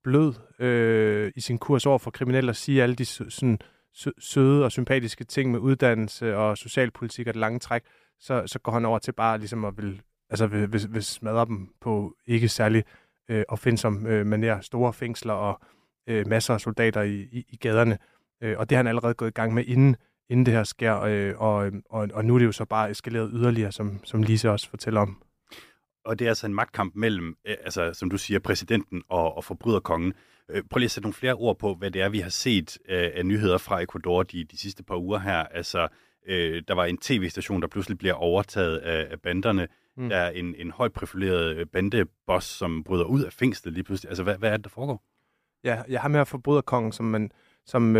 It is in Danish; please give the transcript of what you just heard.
blød øh, i sin kurs over for kriminelle og sige alle de sø, sådan søde og sympatiske ting med uddannelse og socialpolitik og det lange træk, så, så går han over til bare ligesom at vil, altså vil, vil, vil, vil smadre dem på ikke særlig øh, som øh, manier. Store fængsler og masser af soldater i, i, i gaderne, og det har han allerede gået i gang med, inden, inden det her sker, og, og, og nu er det jo så bare eskaleret yderligere, som, som Lise også fortæller om. Og det er altså en magtkamp mellem, altså som du siger, præsidenten og, og forbryderkongen. Prøv lige at sætte nogle flere ord på, hvad det er, vi har set af nyheder fra Ecuador de, de sidste par uger her. Altså, der var en tv-station, der pludselig bliver overtaget af banderne mm. Der er en, en højt privilegeret bandebos, som bryder ud af fængslet lige pludselig. Altså, hvad, hvad er det, der foregår? Ja, jeg har med forbryderkongen, som, man, som